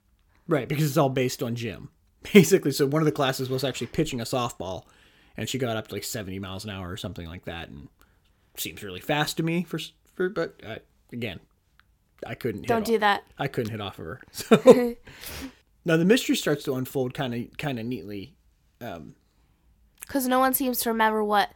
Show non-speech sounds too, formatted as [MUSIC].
Right. Because it's all based on Jim. Basically. So one of the classes was actually pitching a softball and she got up to like 70 miles an hour or something like that and seems really fast to me for. But uh, again, I couldn't. Don't hit do off, that. I couldn't hit off of her. So, [LAUGHS] now the mystery starts to unfold, kind of, kind of neatly. Because um, no one seems to remember what